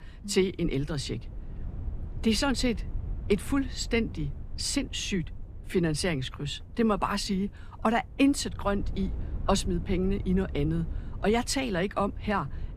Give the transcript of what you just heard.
til en ældre Det er sådan set et fuldstændig sindssygt finansieringskryds. Det må jeg bare sige. Og der er intet grønt i, og smide pengene i noget andet. Og jeg taler ikke om her,